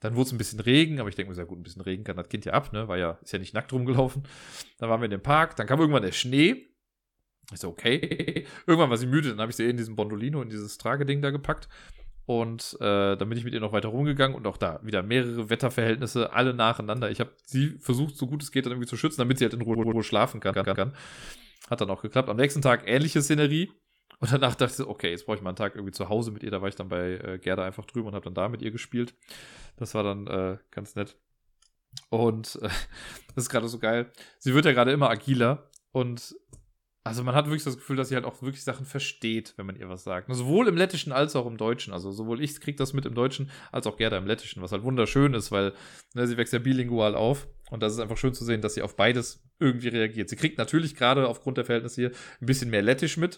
dann wurde es ein bisschen Regen aber ich denke mir sehr ja gut, ein bisschen Regen kann das Kind ja ab weil ne? War ja, ist ja nicht nackt rumgelaufen dann waren wir in dem Park, dann kam irgendwann der Schnee ich so okay, irgendwann war sie müde dann habe ich sie in diesem Bondolino, in dieses Trageding da gepackt und äh, dann bin ich mit ihr noch weiter rumgegangen und auch da wieder mehrere Wetterverhältnisse, alle nacheinander ich habe sie versucht so gut es geht dann irgendwie zu schützen damit sie halt in Ruhe schlafen kann hat dann auch geklappt, am nächsten Tag ähnliche Szenerie und danach dachte ich, so, okay, jetzt brauche ich mal einen Tag irgendwie zu Hause mit ihr. Da war ich dann bei äh, Gerda einfach drüben und habe dann da mit ihr gespielt. Das war dann äh, ganz nett. Und äh, das ist gerade so geil. Sie wird ja gerade immer agiler. Und also man hat wirklich das Gefühl, dass sie halt auch wirklich Sachen versteht, wenn man ihr was sagt. Sowohl im Lettischen als auch im Deutschen. Also sowohl ich kriege das mit im Deutschen als auch Gerda im Lettischen. Was halt wunderschön ist, weil ne, sie wächst ja bilingual auf. Und das ist einfach schön zu sehen, dass sie auf beides irgendwie reagiert. Sie kriegt natürlich gerade aufgrund der Verhältnisse hier ein bisschen mehr Lettisch mit.